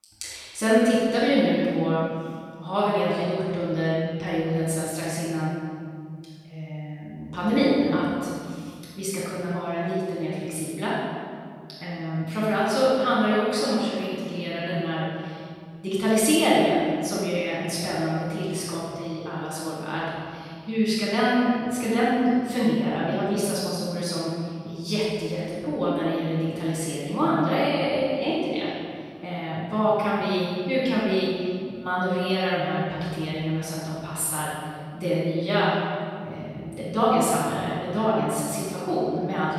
Sen tittar vi ju nu på, och har väl egentligen gjort under perioden sen strax innan pandemin, att vi ska kunna vara lite mer flexibla framförallt så handlar det ju också om att försöka integrera den här digitaliseringen som ju är ett spännande tillskott i alla svårvärld Hur ska den? Ska den fungera? Vi har vissa sponsorer som är jätte jätte på när det gäller digitalisering och andra är, är inte det. Eh, vad kan vi? Hur kan vi manövrera de här paketeringarna så att de passar det nya eh, dagens samhälle eller dagens situation med